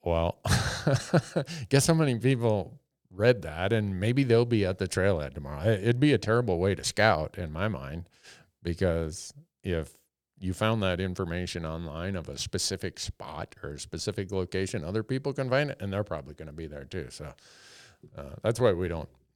Well, guess how many people read that, and maybe they'll be at the trailhead tomorrow. It'd be a terrible way to scout in my mind, because if you found that information online of a specific spot or a specific location, other people can find it, and they're probably going to be there too. So uh, that's why we don't